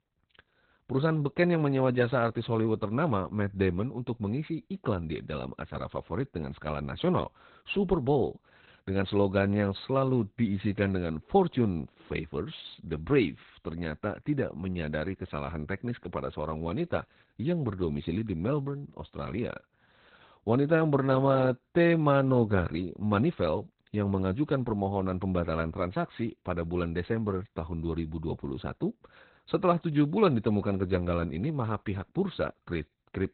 Perusahaan beken yang menyewa jasa artis Hollywood ternama Matt Damon untuk mengisi iklan di dalam acara favorit dengan skala nasional, Super Bowl. Dengan slogan yang selalu diisikan dengan Fortune Favors, The Brave ternyata tidak menyadari kesalahan teknis kepada seorang wanita yang berdomisili di Melbourne, Australia. Wanita yang bernama T. Manogari Manifel yang mengajukan permohonan pembatalan transaksi pada bulan Desember tahun 2021 setelah tujuh bulan ditemukan kejanggalan ini, maha pihak bursa